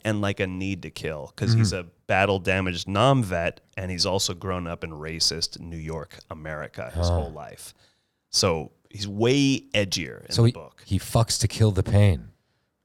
and like a need to kill because mm-hmm. he's a battle damaged nom vet and he's also grown up in racist New York America his huh. whole life. So he's way edgier in so the he, book. He fucks to kill the pain